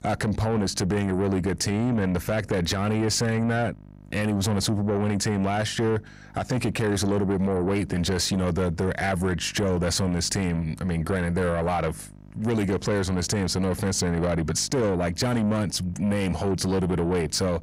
uh, components to being a really good team and the fact that Johnny is saying that, and he was on a Super Bowl winning team last year. I think it carries a little bit more weight than just, you know, the their average Joe that's on this team. I mean, granted, there are a lot of really good players on this team, so no offense to anybody. But still, like Johnny Munt's name holds a little bit of weight. So